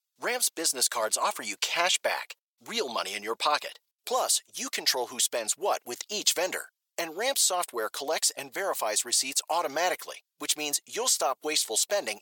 ramp's business cards offer you cash back real money in your pocket plus you control who spends what with each vendor and RAMP software collects and verifies receipts automatically, which means you'll stop wasteful spending